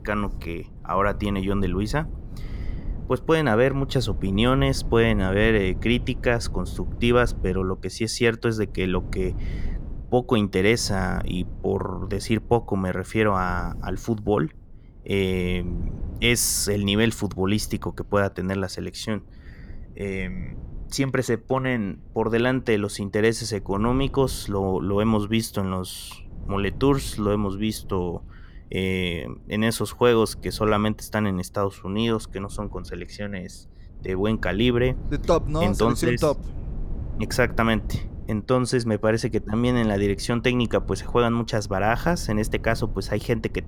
que ahora tiene John De Luisa, pues pueden haber muchas opiniones, pueden haber eh, críticas constructivas, pero lo que sí es cierto es de que lo que poco interesa y por decir poco me refiero a, al fútbol eh, es el nivel futbolístico que pueda tener la selección eh, siempre se ponen por delante los intereses económicos, lo, lo hemos visto en los moletours lo hemos visto eh, en esos juegos que solamente están en Estados Unidos, que no son con selecciones de buen calibre de top, no, Entonces, top exactamente entonces me parece que también en la dirección técnica pues se juegan muchas barajas. En este caso pues hay gente que